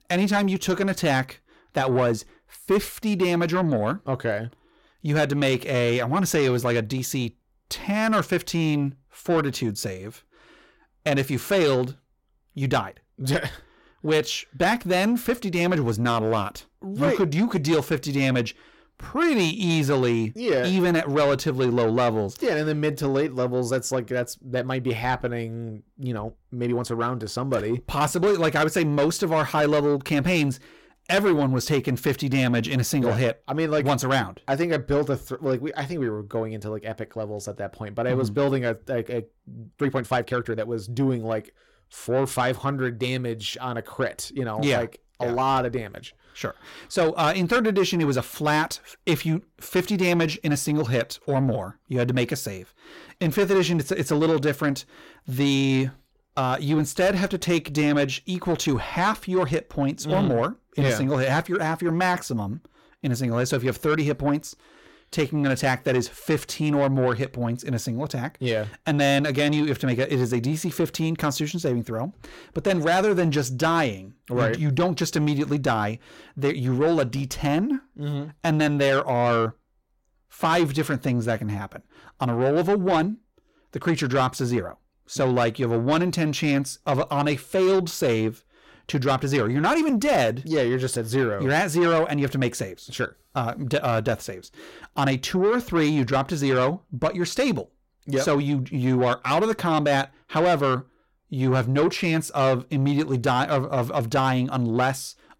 anytime you took an attack that was fifty damage or more. Okay. You had to make a, I want to say it was like a DC ten or fifteen Fortitude save, and if you failed, you died. Which back then, fifty damage was not a lot. Right. You could you could deal fifty damage pretty easily, yeah. even at relatively low levels. Yeah, and in the mid to late levels, that's like that's that might be happening. You know, maybe once around to somebody possibly. Like I would say, most of our high level campaigns, everyone was taking fifty damage in a single yeah. hit. I mean, like once around. I think I built a th- like we. I think we were going into like epic levels at that point, but I was mm-hmm. building a like a three point five character that was doing like. Four or five hundred damage on a crit, you know, yeah. like a yeah. lot of damage. Sure. So uh, in third edition, it was a flat if you fifty damage in a single hit or more, you had to make a save. In fifth edition, it's, it's a little different. The uh, you instead have to take damage equal to half your hit points or mm. more in yeah. a single hit. Half your half your maximum in a single hit. So if you have thirty hit points. Taking an attack that is 15 or more hit points in a single attack. Yeah. And then again, you have to make a it is a DC fifteen constitution saving throw. But then rather than just dying, right. you, you don't just immediately die. There you roll a D10. Mm-hmm. And then there are five different things that can happen. On a roll of a one, the creature drops a zero. So like you have a one in ten chance of on a failed save. To drop to zero, you're not even dead. Yeah, you're just at zero. You're at zero, and you have to make saves. Sure, Uh, d- uh death saves. On a two or a three, you drop to zero, but you're stable. Yeah. So you you are out of the combat. However, you have no chance of immediately die of, of, of dying unless